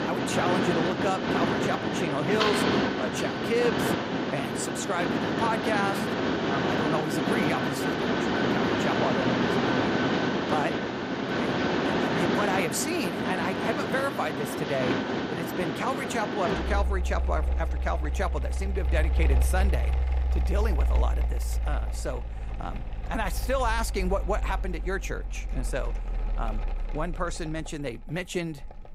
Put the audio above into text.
I would challenge you to look up Calvary Chapel Channel Hills, uh, Jack Kibbs and subscribe to their podcast. Um, I don't always agree. Obviously, they're uh, Calvary Chapel. I don't always agree, but hey, I, I, what I have seen, and I haven't verified this today, but it's been Calvary Chapel after Calvary Chapel after Calvary Chapel that seemed to have dedicated Sunday to dealing with a lot of this. Uh, so, um, and I'm still asking what what happened at your church. And so, um, one person mentioned they mentioned.